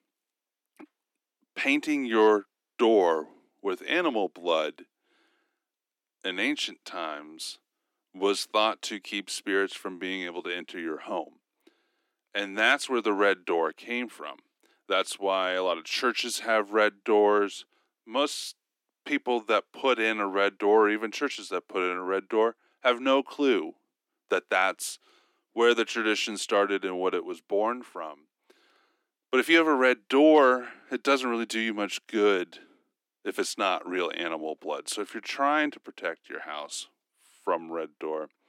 Painting your door with animal blood in ancient times was thought to keep spirits from being able to enter your home. And that's where the red door came from. That's why a lot of churches have red doors. Most people that put in a red door, or even churches that put in a red door, have no clue that that's where the tradition started and what it was born from. But if you have a red door, it doesn't really do you much good if it's not real animal blood. So if you're trying to protect your house from red door